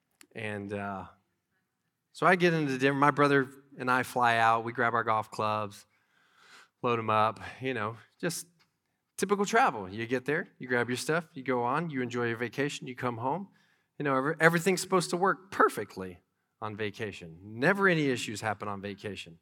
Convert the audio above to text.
and uh, so i get into the dinner my brother and i fly out we grab our golf clubs load them up you know just typical travel you get there you grab your stuff you go on you enjoy your vacation you come home you know everything's supposed to work perfectly on vacation never any issues happen on vacation